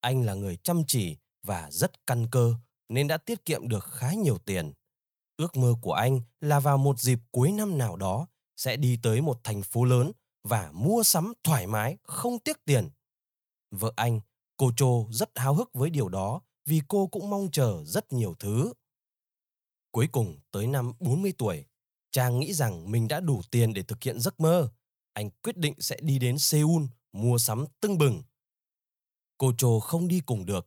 Anh là người chăm chỉ và rất căn cơ nên đã tiết kiệm được khá nhiều tiền. Ước mơ của anh là vào một dịp cuối năm nào đó sẽ đi tới một thành phố lớn và mua sắm thoải mái không tiếc tiền. Vợ anh, cô Trô rất háo hức với điều đó vì cô cũng mong chờ rất nhiều thứ. Cuối cùng, tới năm 40 tuổi, chàng nghĩ rằng mình đã đủ tiền để thực hiện giấc mơ. Anh quyết định sẽ đi đến Seoul mua sắm tưng bừng cô trồ không đi cùng được